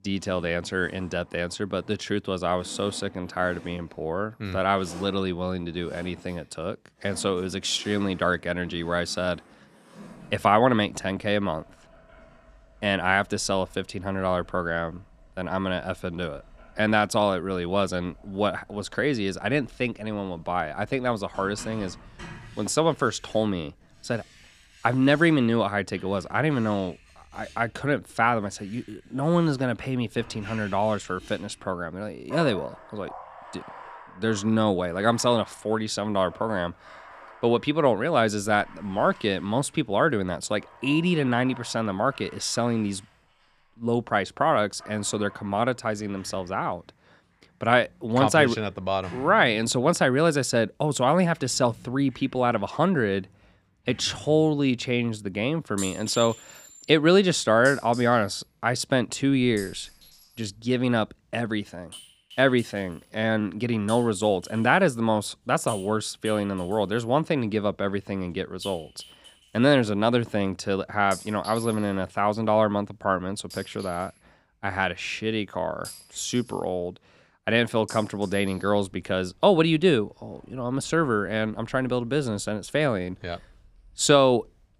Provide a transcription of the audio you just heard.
Detailed answer, in-depth answer, but the truth was, I was so sick and tired of being poor mm. that I was literally willing to do anything it took. And so it was extremely dark energy where I said, "If I want to make ten k a month, and I have to sell a fifteen hundred dollar program, then I'm gonna f do it." And that's all it really was. And what was crazy is I didn't think anyone would buy it. I think that was the hardest thing is when someone first told me, "I said, I've never even knew what high ticket was. I didn't even know." I, I couldn't fathom. I said, you, no one is going to pay me $1,500 for a fitness program. They're like, yeah, they will. I was like, dude, there's no way. Like I'm selling a $47 program. But what people don't realize is that the market, most people are doing that. So like 80 to 90% of the market is selling these low price products. And so they're commoditizing themselves out. But I, once I, at the bottom, right. And so once I realized, I said, oh, so I only have to sell three people out of a hundred. It totally changed the game for me. And so, it really just started. I'll be honest, I spent two years just giving up everything, everything and getting no results. And that is the most, that's the worst feeling in the world. There's one thing to give up everything and get results. And then there's another thing to have, you know, I was living in a $1,000 a month apartment. So picture that. I had a shitty car, super old. I didn't feel comfortable dating girls because, oh, what do you do? Oh, you know, I'm a server and I'm trying to build a business and it's failing. Yeah. So,